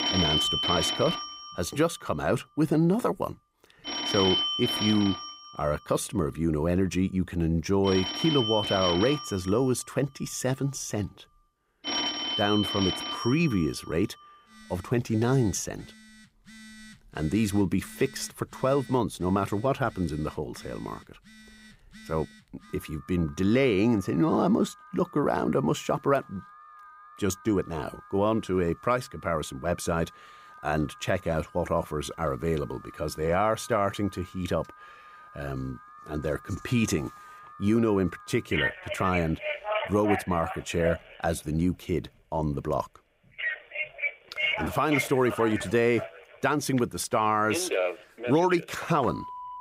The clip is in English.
announced a price cut, has just come out with another one. So if you are a customer of Uno you know Energy, you can enjoy kilowatt hour rates as low as 27 cents. Down from its previous rate of 29 cent. And these will be fixed for 12 months, no matter what happens in the wholesale market. So if you've been delaying and saying, Oh, I must look around, I must shop around, just do it now. Go on to a price comparison website and check out what offers are available because they are starting to heat up um, and they're competing, you know, in particular, to try and grow its market share as the new kid on the block. And the final story for you today, Dancing with the Stars. Rory Cowan,